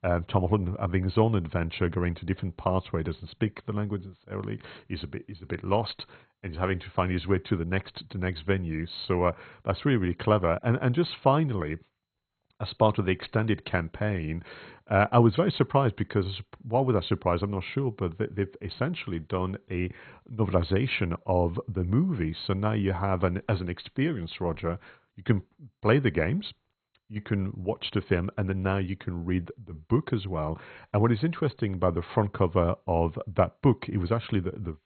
Tom Holland having his own adventure, going to different parts where he doesn't speak the language necessarily. He's a bit, he's a bit lost, and he's having to find his way to the next, the next venue. So uh, that's really, really clever. And, and just finally, as part of the extended campaign, uh, I was very surprised because why was I surprised? I'm not sure, but they've essentially done a novelization of the movie. So now you have an as an experience, Roger. You can play the games, you can watch the film, and then now you can read the book as well. And what is interesting about the front cover of that book? It was actually the, the